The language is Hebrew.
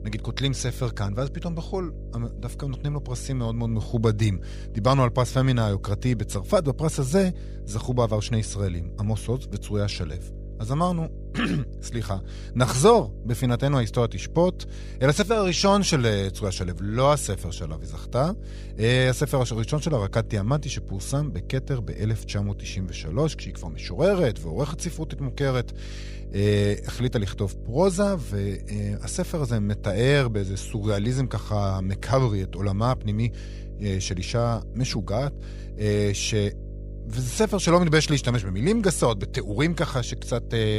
כותלים ספר כאן, ואז פתאום בחו"ל דווקא נותנים לו פרסים מאוד מאוד מכובדים. דיברנו על פרס פמינה היוקרתי בצרפת, בפרס הזה זכו בעבר שני ישראלים, עמוס עמוסות וצרויה שלו. אז אמרנו... סליחה, נחזור בפינתנו ההיסטוריה תשפוט אל הספר הראשון של יצוריה שלו, לא הספר שעליו היא זכתה. הספר הראשון של הרקדתי אמנתי שפורסם בכתר ב-1993, כשהיא כבר משוררת ועורכת ספרותית מוכרת, החליטה לכתוב פרוזה, והספר הזה מתאר באיזה סוריאליזם ככה מקאברי את עולמה הפנימי של אישה משוגעת, ש... וזה ספר שלא מתבייש להשתמש במילים גסות, בתיאורים ככה שקצת